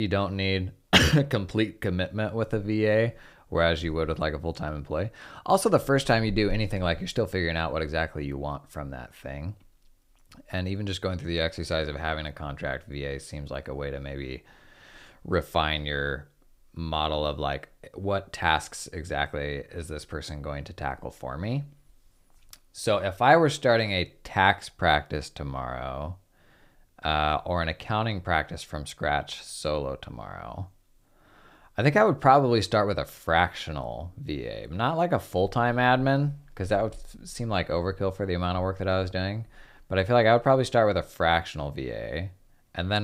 you don't need a complete commitment with a va whereas you would with like a full-time employee also the first time you do anything like you're still figuring out what exactly you want from that thing and even just going through the exercise of having a contract va seems like a way to maybe refine your Model of like what tasks exactly is this person going to tackle for me? So, if I were starting a tax practice tomorrow uh, or an accounting practice from scratch solo tomorrow, I think I would probably start with a fractional VA, not like a full time admin, because that would f- seem like overkill for the amount of work that I was doing. But I feel like I would probably start with a fractional VA and then